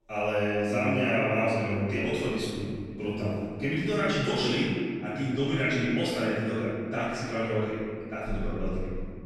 ale za mňa naozaj, že tie odchody sú brutálne. Keby títo hráči došli, a tí dobrí radšej by ostali na doka, tak si poviem, že OK, takto to bude veľký problém.